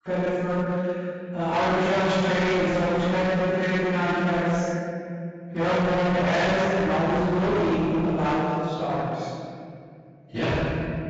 credit for uh, arbitrage trades and so much credit for creative contracts daryl morey has and always will be about stars yeah uh,